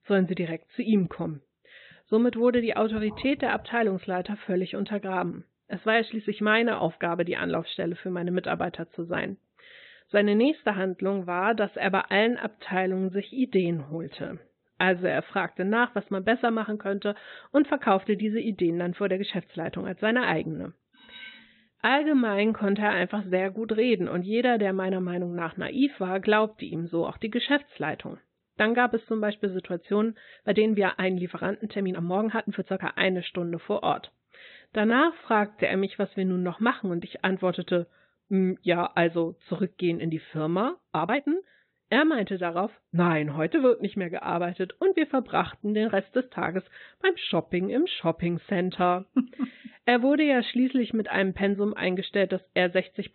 sollen sie direkt zu ihm kommen. Somit wurde die Autorität der Abteilungsleiter völlig untergraben. Es war ja schließlich meine Aufgabe, die Anlaufstelle für meine Mitarbeiter zu sein. Seine nächste Handlung war, dass er bei allen Abteilungen sich Ideen holte. Also er fragte nach, was man besser machen könnte und verkaufte diese Ideen dann vor der Geschäftsleitung als seine eigene. Allgemein konnte er einfach sehr gut reden und jeder, der meiner Meinung nach naiv war, glaubte ihm so auch die Geschäftsleitung. Dann gab es zum Beispiel Situationen, bei denen wir einen Lieferantentermin am Morgen hatten für circa eine Stunde vor Ort. Danach fragte er mich, was wir nun noch machen und ich antwortete, ja, also zurückgehen in die Firma, arbeiten. Er meinte darauf, Nein, heute wird nicht mehr gearbeitet und wir verbrachten den Rest des Tages beim Shopping im Shoppingcenter. Er wurde ja schließlich mit einem Pensum eingestellt, dass er 60